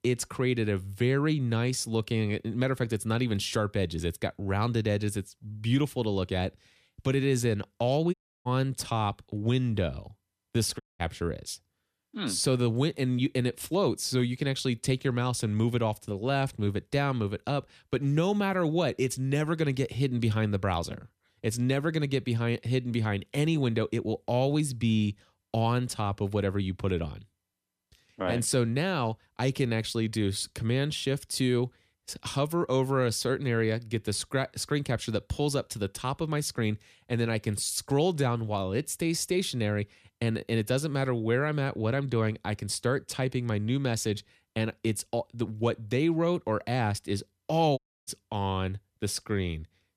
it's created a very nice looking, matter of fact, it's not even sharp edges, it's got rounded edges, it's beautiful to look at. But it is an always-on-top window. The screen capture is hmm. so the win- and you, and it floats, so you can actually take your mouse and move it off to the left, move it down, move it up. But no matter what, it's never going to get hidden behind the browser. It's never going to get behind hidden behind any window. It will always be on top of whatever you put it on. Right. And so now I can actually do Command Shift Two hover over a certain area, get the screen capture that pulls up to the top of my screen, and then I can scroll down while it stays stationary and, and it doesn't matter where I'm at, what I'm doing, I can start typing my new message and it's all, the, what they wrote or asked is always on the screen.